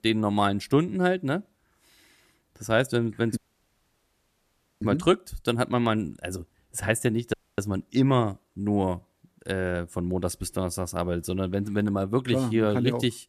den normalen Stunden halt. Ne? Das heißt, wenn es mhm. mal drückt, dann hat man mal, einen, also es das heißt ja nicht, dass man immer nur äh, von Montags bis Donnerstags arbeitet, sondern wenn, wenn du mal wirklich Klar, hier richtig